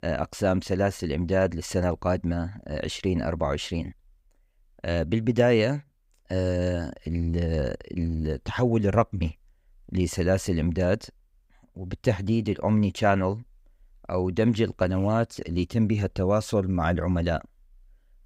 أقسام سلاسل الإمداد للسنة القادمة 2024 بالبدايه التحول الرقمي لسلاسل الامداد وبالتحديد الامني شانل او دمج القنوات اللي يتم بها التواصل مع العملاء